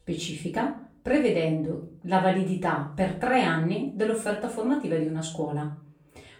prevedendo la validità per tre anni dell'offerta formativa di una scuola.